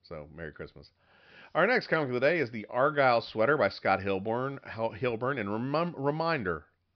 So Merry Christmas. Our next comic of the day is the Argyle Sweater by Scott Hilborn. Hel- and rem- reminder: